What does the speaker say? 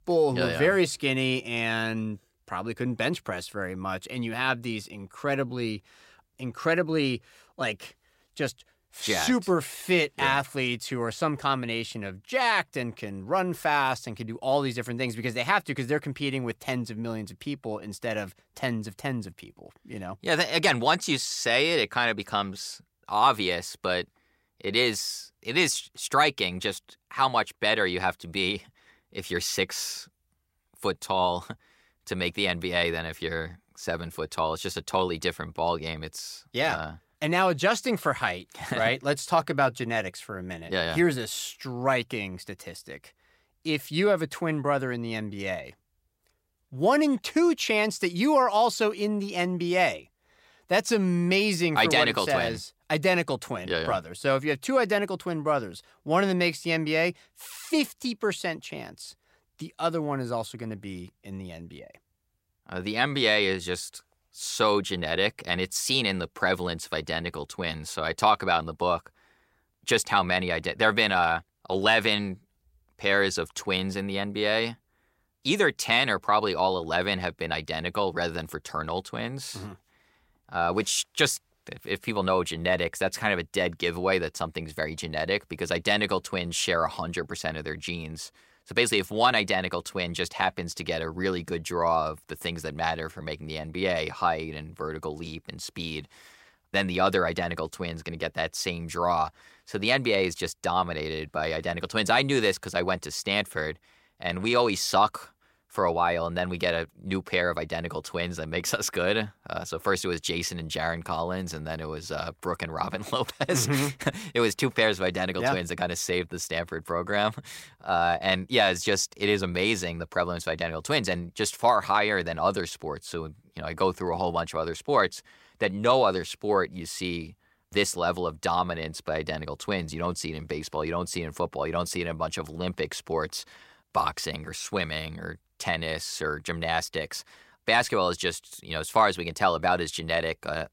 Bull, who yeah, were yeah. very skinny and probably couldn't bench press very much. And you have these incredibly incredibly like just jacked. super fit yeah. athletes who are some combination of jacked and can run fast and can do all these different things because they have to because they're competing with tens of millions of people instead of tens of tens of people you know yeah th- again once you say it it kind of becomes obvious but it is it is striking just how much better you have to be if you're six foot tall to make the NBA than if you're seven foot tall it's just a totally different ball game it's yeah uh, and now adjusting for height right let's talk about genetics for a minute yeah, yeah here's a striking statistic if you have a twin brother in the nba one in two chance that you are also in the nba that's amazing for identical what it says, twin identical twin yeah, yeah. brother so if you have two identical twin brothers one of them makes the nba 50% chance the other one is also going to be in the nba uh, the nba is just so genetic and it's seen in the prevalence of identical twins so i talk about in the book just how many ident- there have been uh, 11 pairs of twins in the nba either 10 or probably all 11 have been identical rather than fraternal twins mm-hmm. uh, which just if, if people know genetics that's kind of a dead giveaway that something's very genetic because identical twins share 100% of their genes so basically, if one identical twin just happens to get a really good draw of the things that matter for making the NBA, height and vertical leap and speed, then the other identical twin is going to get that same draw. So the NBA is just dominated by identical twins. I knew this because I went to Stanford, and we always suck. For a while, and then we get a new pair of identical twins that makes us good. Uh, so, first it was Jason and Jaron Collins, and then it was uh, Brooke and Robin Lopez. Mm-hmm. it was two pairs of identical yeah. twins that kind of saved the Stanford program. Uh, and yeah, it's just, it is amazing the prevalence of identical twins and just far higher than other sports. So, you know, I go through a whole bunch of other sports that no other sport you see this level of dominance by identical twins. You don't see it in baseball, you don't see it in football, you don't see it in a bunch of Olympic sports, boxing or swimming or. Tennis or gymnastics. Basketball is just, you know, as far as we can tell, about as genetic a,